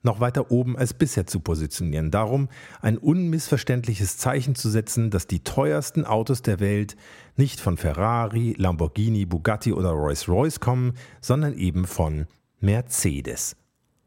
noch weiter oben als bisher zu positionieren. Darum ein unmissverständliches Zeichen zu setzen, dass die teuersten Autos der Welt nicht von Ferrari, Lamborghini, Bugatti oder Rolls-Royce kommen, sondern eben von Mercedes.